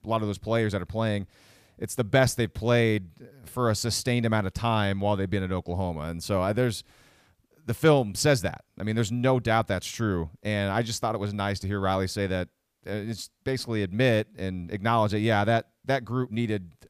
a lot of those players that are playing, it's the best they've played for a sustained amount of time while they've been at Oklahoma. And so uh, there's the film says that. I mean, there's no doubt that's true. And I just thought it was nice to hear Riley say that. Uh, it's basically admit and acknowledge that yeah that that group needed